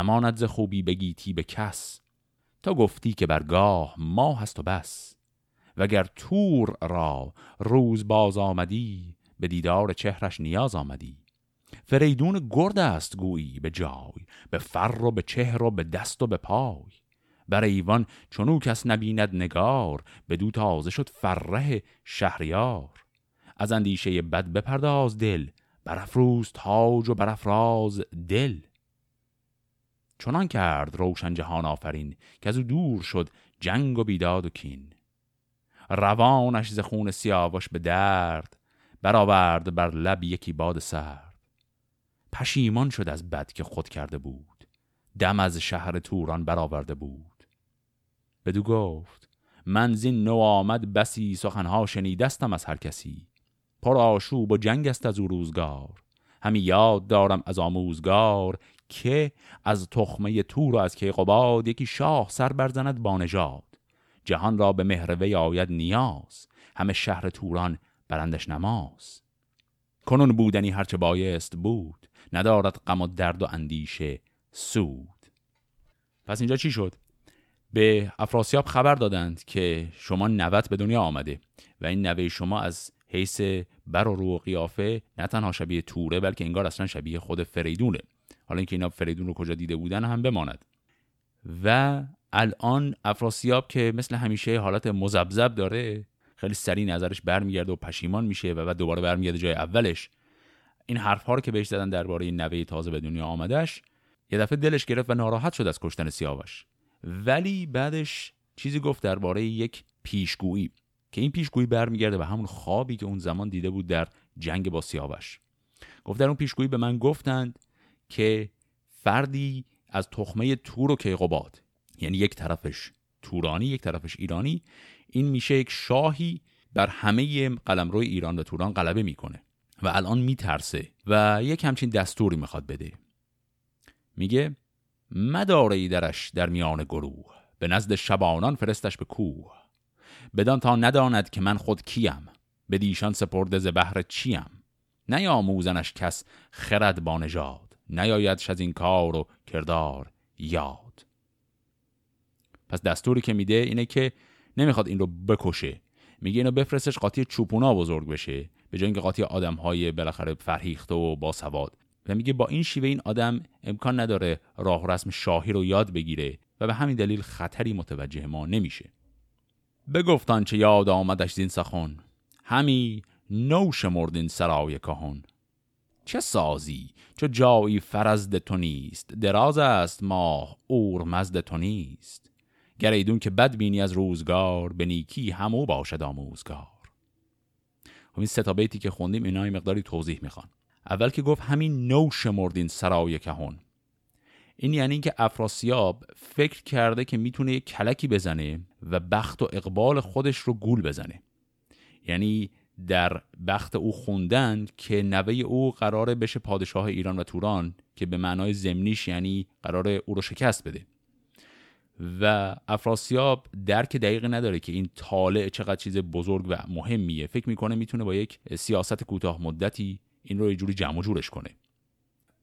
ز خوبی بگیتی به کس تو گفتی که برگاه ماه هست و بس وگر تور را روز باز آمدی به دیدار چهرش نیاز آمدی فریدون گرد است گویی به جای به فر و به چهر و به دست و به پای بر ایوان چونو کس نبیند نگار به دو تازه شد فره شهریار از اندیشه بد بپرداز دل برافروز تاج و برافراز دل چنان کرد روشن جهان آفرین که از او دور شد جنگ و بیداد و کین روانش ز خون سیاوش به درد برآورد بر لب یکی باد سرد پشیمان شد از بد که خود کرده بود دم از شهر توران برآورده بود بدو گفت من زین نو آمد بسی سخنها شنیدستم از هر کسی پر آشوب و جنگ است از او روزگار همی یاد دارم از آموزگار که از تخمه تور و از کیقوباد یکی شاه سر برزند بانجاد جهان را به مهروه آید نیاز همه شهر توران برندش نماز کنون بودنی هرچه بایست بود ندارد غم و درد و اندیشه سود پس اینجا چی شد؟ به افراسیاب خبر دادند که شما نوت به دنیا آمده و این نوه شما از حیث بر و رو و قیافه نه تنها شبیه توره بلکه انگار اصلا شبیه خود فریدونه حالا اینکه فریدون رو کجا دیده بودن هم بماند و الان افراسیاب که مثل همیشه حالت مزبزب داره خیلی سری نظرش برمیگرده و پشیمان میشه و بعد دوباره برمیگرده جای اولش این حرف ها رو که بهش دادن درباره نوه تازه به دنیا آمدش یه دفعه دلش گرفت و ناراحت شد از کشتن سیاوش ولی بعدش چیزی گفت درباره یک پیشگویی که این پیشگویی برمیگرده به همون خوابی که اون زمان دیده بود در جنگ با سیاوش گفت در اون پیشگویی به من گفتند که فردی از تخمه تور و کیقوباد یعنی یک طرفش تورانی یک طرفش ایرانی این میشه یک شاهی بر همه قلمرو ایران و توران غلبه میکنه و الان میترسه و یک همچین دستوری میخواد بده میگه مداره ای درش در میان گروه به نزد شبانان فرستش به کوه بدان تا نداند که من خود کیم به دیشان سپرده زبهر چیم نیاموزنش کس خرد با نجاب. نیایدش از این کار و کردار یاد پس دستوری که میده اینه که نمیخواد این رو بکشه میگه اینو بفرستش قاطی چوپونا بزرگ بشه به جای اینکه قاطی آدم های بالاخره فرهیخته و باسواد و میگه با این شیوه این آدم امکان نداره راه و رسم شاهی رو یاد بگیره و به همین دلیل خطری متوجه ما نمیشه بگفتانچه چه یاد آمدش زین سخون همی نوش مردین سرای کهون چه سازی چه جایی فرزد تو نیست دراز است ماه اور مزد تو نیست گر ایدون که بد از روزگار به نیکی همو باشد آموزگار همین این ستا بیتی که خوندیم اینا مقداری توضیح میخوان اول که گفت همین نو شمردین سرای کهون که این یعنی این که افراسیاب فکر کرده که میتونه یک کلکی بزنه و بخت و اقبال خودش رو گول بزنه یعنی در بخت او خوندن که نوه او قراره بشه پادشاه ایران و توران که به معنای زمنیش یعنی قرار او رو شکست بده و افراسیاب درک دقیقی نداره که این طالع چقدر چیز بزرگ و مهمیه فکر میکنه میتونه با یک سیاست کوتاه مدتی این رو یه جوری جمع جورش کنه